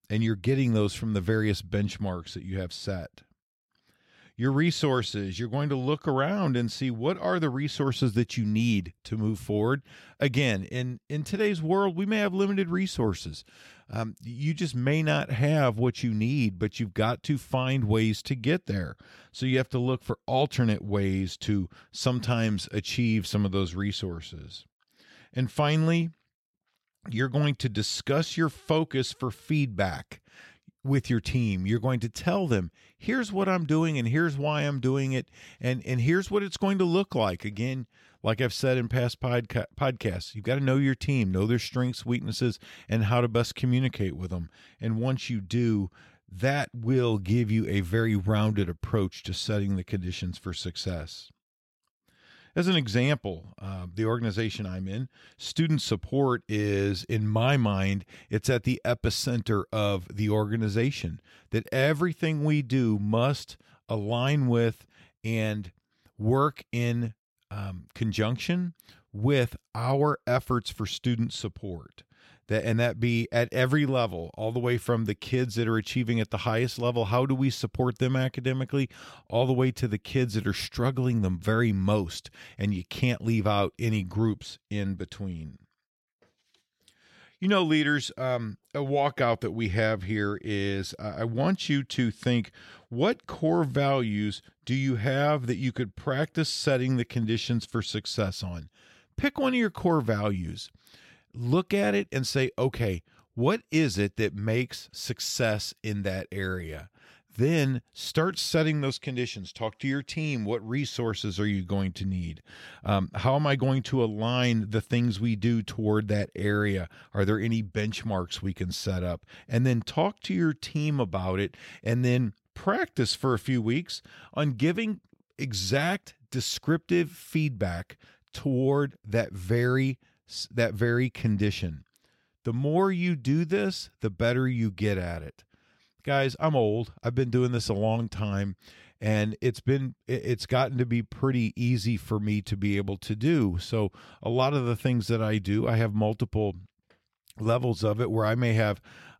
and you're getting those from the various benchmarks that you have set. Your resources you're going to look around and see what are the resources that you need to move forward. Again, in, in today's world, we may have limited resources, um, you just may not have what you need, but you've got to find ways to get there. So, you have to look for alternate ways to sometimes achieve some of those resources, and finally. You're going to discuss your focus for feedback with your team. You're going to tell them, here's what I'm doing, and here's why I'm doing it, and, and here's what it's going to look like. Again, like I've said in past podca- podcasts, you've got to know your team, know their strengths, weaknesses, and how to best communicate with them. And once you do, that will give you a very rounded approach to setting the conditions for success. As an example, uh, the organization I'm in, student support is, in my mind, it's at the epicenter of the organization. That everything we do must align with and work in um conjunction with our efforts for student support that and that be at every level all the way from the kids that are achieving at the highest level how do we support them academically all the way to the kids that are struggling the very most and you can't leave out any groups in between you know leaders um a walkout that we have here is uh, I want you to think what core values do you have that you could practice setting the conditions for success on? Pick one of your core values, look at it, and say, okay, what is it that makes success in that area? then start setting those conditions talk to your team what resources are you going to need um, how am i going to align the things we do toward that area are there any benchmarks we can set up and then talk to your team about it and then practice for a few weeks on giving exact descriptive feedback toward that very that very condition the more you do this the better you get at it guys i'm old i've been doing this a long time and it's been it's gotten to be pretty easy for me to be able to do so a lot of the things that i do i have multiple levels of it where i may have